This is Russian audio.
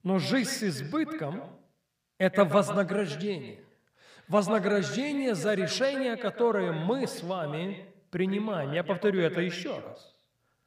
Но жизнь с избытком ⁇ это вознаграждение. Вознаграждение за решения, которые мы с вами принимаем. Я повторю это еще раз.